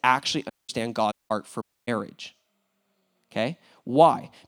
actually understand God's heart for marriage. Okay? Why?